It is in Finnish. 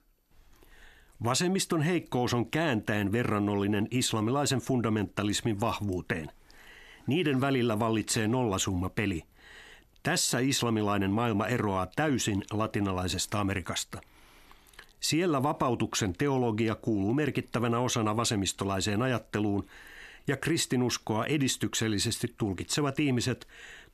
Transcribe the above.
Vasemmiston heikkous on kääntäen verrannollinen islamilaisen fundamentalismin vahvuuteen. Niiden välillä vallitsee nollasumma peli. Tässä islamilainen maailma eroaa täysin latinalaisesta Amerikasta. Siellä vapautuksen teologia kuuluu merkittävänä osana vasemmistolaiseen ajatteluun, ja kristinuskoa edistyksellisesti tulkitsevat ihmiset